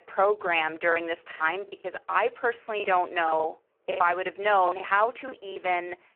program during this time because I personally don't know if I would have known how to even